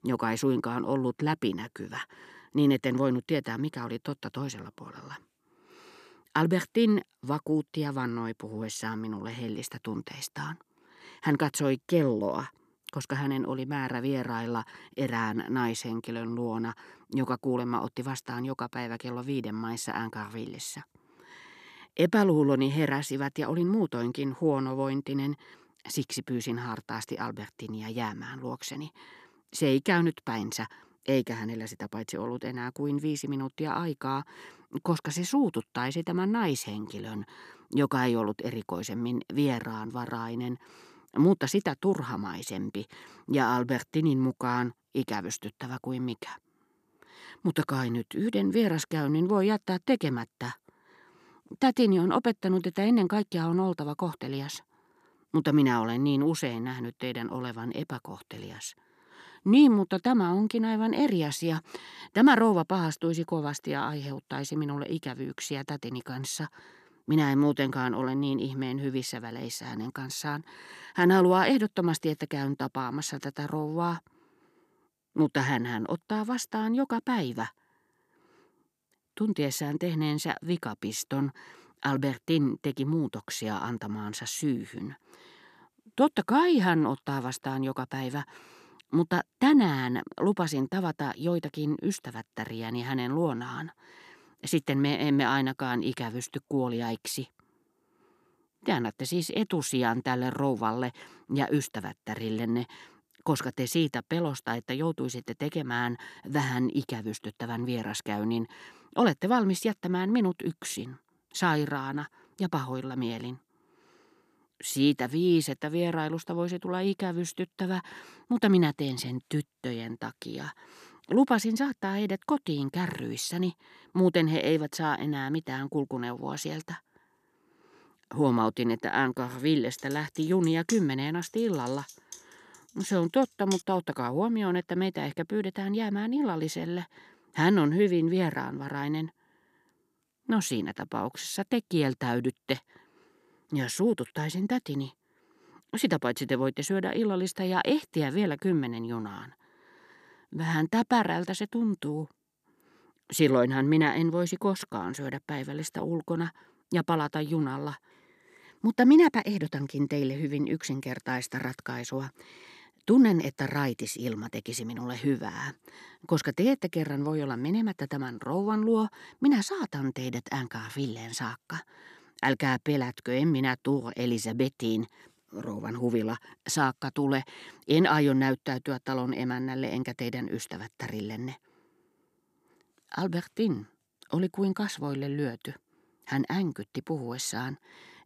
joka ei suinkaan ollut läpinäkyvä, niin etten voinut tietää, mikä oli totta toisella puolella. Albertin vakuuttia vannoi puhuessaan minulle hellistä tunteistaan. Hän katsoi kelloa, koska hänen oli määrä vierailla erään naishenkilön luona, joka kuulemma otti vastaan joka päivä kello viiden maissa Ancarville. Epäluuloni heräsivät ja olin muutoinkin huonovointinen, siksi pyysin hartaasti Albertinia jäämään luokseni. Se ei käynyt päinsä, eikä hänellä sitä paitsi ollut enää kuin viisi minuuttia aikaa, koska se suututtaisi tämän naishenkilön, joka ei ollut erikoisemmin vieraanvarainen, mutta sitä turhamaisempi ja Albertinin mukaan ikävystyttävä kuin mikä. Mutta kai nyt yhden vieraskäynnin voi jättää tekemättä, Tätini on opettanut, että ennen kaikkea on oltava kohtelias. Mutta minä olen niin usein nähnyt teidän olevan epäkohtelias. Niin, mutta tämä onkin aivan eri asia. Tämä rouva pahastuisi kovasti ja aiheuttaisi minulle ikävyyksiä tätini kanssa. Minä en muutenkaan ole niin ihmeen hyvissä väleissä hänen kanssaan. Hän haluaa ehdottomasti, että käyn tapaamassa tätä rouvaa. Mutta hän ottaa vastaan joka päivä. Tuntiessaan tehneensä vikapiston, Albertin teki muutoksia antamaansa syyhyn. Totta kai hän ottaa vastaan joka päivä, mutta tänään lupasin tavata joitakin ystävättäriäni hänen luonaan. Sitten me emme ainakaan ikävysty kuoliaiksi. Te annatte siis etusijan tälle rouvalle ja ystävättärillenne koska te siitä pelosta, että joutuisitte tekemään vähän ikävystyttävän vieraskäynnin, olette valmis jättämään minut yksin, sairaana ja pahoilla mielin. Siitä viis, että vierailusta voisi tulla ikävystyttävä, mutta minä teen sen tyttöjen takia. Lupasin saattaa heidät kotiin kärryissäni, muuten he eivät saa enää mitään kulkuneuvoa sieltä. Huomautin, että Ankar Villestä lähti junia kymmeneen asti illalla se on totta, mutta ottakaa huomioon, että meitä ehkä pyydetään jäämään illalliselle. Hän on hyvin vieraanvarainen. No siinä tapauksessa te kieltäydytte. Ja suututtaisin tätini. Sitä paitsi te voitte syödä illallista ja ehtiä vielä kymmenen junaan. Vähän täpärältä se tuntuu. Silloinhan minä en voisi koskaan syödä päivällistä ulkona ja palata junalla. Mutta minäpä ehdotankin teille hyvin yksinkertaista ratkaisua. Tunnen, että raitis ilma tekisi minulle hyvää. Koska te ette kerran voi olla menemättä tämän rouvan luo, minä saatan teidät äänkaa Villeen saakka. Älkää pelätkö, en minä tuo Elisabetin rouvan huvila, saakka tule. En aio näyttäytyä talon emännälle enkä teidän ystävättärillenne. Albertin oli kuin kasvoille lyöty. Hän änkytti puhuessaan.